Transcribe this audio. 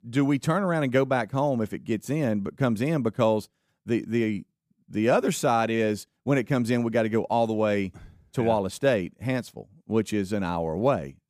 do we turn around and go back home if it gets in, but comes in because the, the, the other side is when it comes in, we got to go all the way to yeah. Wallace state Hansville, which is an hour away.